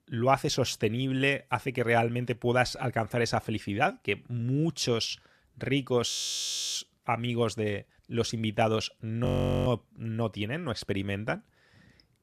lo hace sostenible, hace que realmente puedas alcanzar esa felicidad que muchos ricos amigos de los invitados no no tienen, no experimentan.